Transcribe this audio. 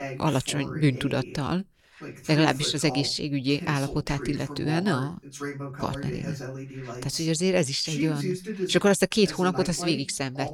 alacsony bűntudattal, legalábbis az egészségügyi állapotát, illetően a partnerének. Tehát, hogy azért ez is egy olyan... És akkor azt a két hónapot, azt végig